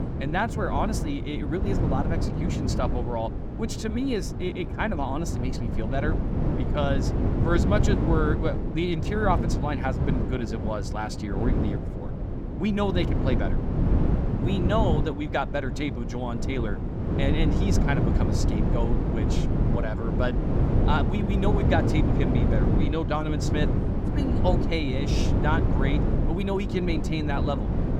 And that's where, honestly, it really is a lot of execution stuff overall, which to me is it kind of honestly makes me feel better because for as much as we're the interior offensive line hasn't been as good as it was last year or even the year before. We know they can play better. We know that we've got better tape of Joan Taylor, and, and he's kind of become a scapegoat, which whatever, but uh, we we know we've got tape of him being better. We know Donovan Smith has been okay ish, not great, but we know he can maintain that level.